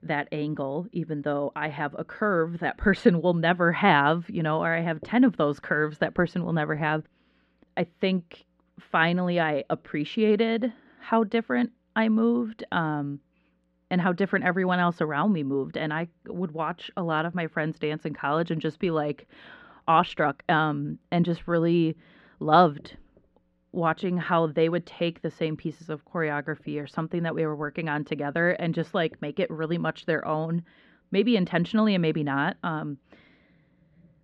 that angle, even though I have a curve that person will never have, you know, or I have 10 of those curves that person will never have. I think finally I appreciated how different I moved um, and how different everyone else around me moved. And I would watch a lot of my friends dance in college and just be like awestruck um, and just really loved. Watching how they would take the same pieces of choreography or something that we were working on together and just like make it really much their own, maybe intentionally and maybe not. Um,